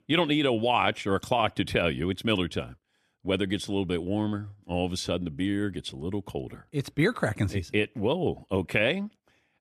you don't need a watch or a clock to tell you it's miller time weather gets a little bit warmer all of a sudden the beer gets a little colder it's beer cracking season it, it whoa okay.